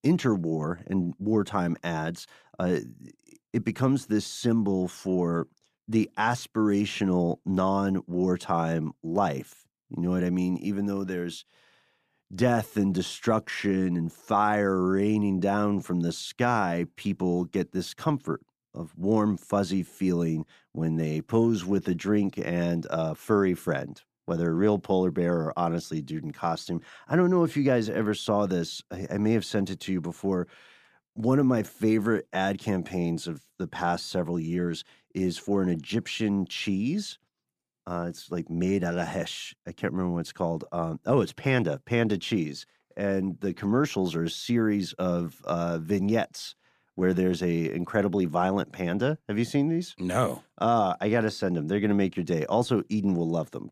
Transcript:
interwar and wartime ads, uh, it becomes this symbol for the aspirational non wartime life. You know what I mean? Even though there's death and destruction and fire raining down from the sky, people get this comfort of warm, fuzzy feeling when they pose with a drink and a furry friend, whether a real polar bear or honestly, a dude in costume. I don't know if you guys ever saw this, I, I may have sent it to you before. One of my favorite ad campaigns of the past several years. Is for an Egyptian cheese. Uh, it's like made a la hesh. I can't remember what it's called. Um, oh, it's panda panda cheese. And the commercials are a series of uh, vignettes where there's a incredibly violent panda. Have you seen these? No. Uh, I gotta send them. They're gonna make your day. Also, Eden will love them